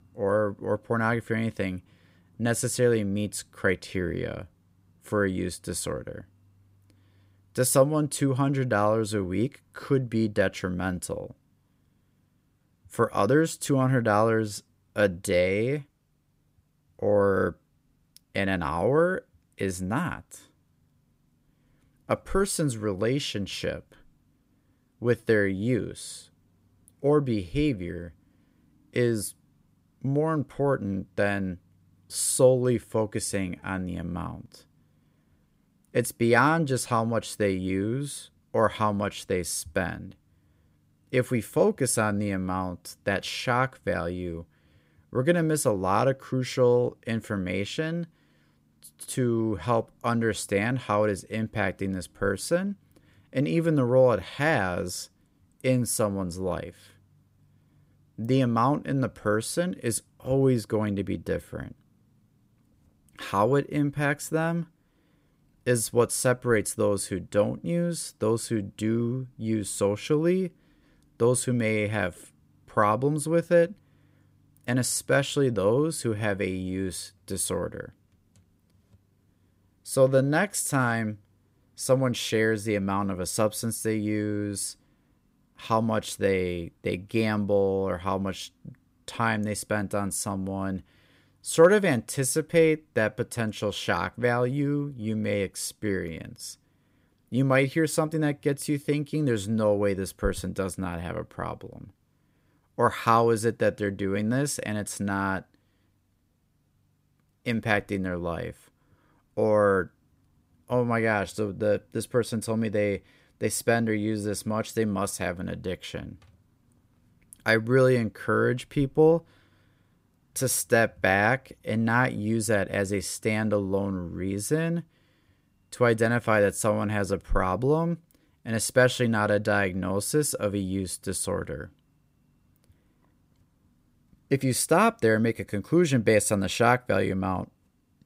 or, or pornography or anything. Necessarily meets criteria for a use disorder. To someone, $200 a week could be detrimental. For others, $200 a day or in an hour is not. A person's relationship with their use or behavior is more important than. Solely focusing on the amount. It's beyond just how much they use or how much they spend. If we focus on the amount, that shock value, we're going to miss a lot of crucial information to help understand how it is impacting this person and even the role it has in someone's life. The amount in the person is always going to be different how it impacts them is what separates those who don't use, those who do use socially, those who may have problems with it, and especially those who have a use disorder. So the next time someone shares the amount of a substance they use, how much they they gamble or how much time they spent on someone sort of anticipate that potential shock value you may experience you might hear something that gets you thinking there's no way this person does not have a problem or how is it that they're doing this and it's not impacting their life or oh my gosh so the, this person told me they, they spend or use this much they must have an addiction i really encourage people to step back and not use that as a standalone reason to identify that someone has a problem and especially not a diagnosis of a use disorder. If you stop there and make a conclusion based on the shock value amount,